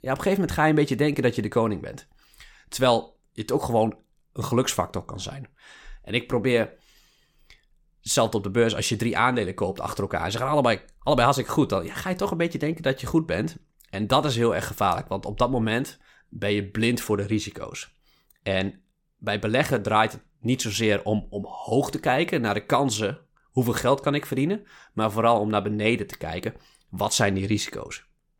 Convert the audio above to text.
Ja, op een gegeven moment ga je een beetje denken dat je de koning bent. Terwijl het ook gewoon een geluksfactor kan zijn. En ik probeer, zelfs op de beurs, als je drie aandelen koopt achter elkaar, en ze gaan allebei, allebei hartstikke goed. Dan ga je toch een beetje denken dat je goed bent. En dat is heel erg gevaarlijk. Want op dat moment. Ben je blind voor de risico's? En bij beleggen draait het niet zozeer om omhoog te kijken naar de kansen. hoeveel geld kan ik verdienen? Maar vooral om naar beneden te kijken. wat zijn die risico's?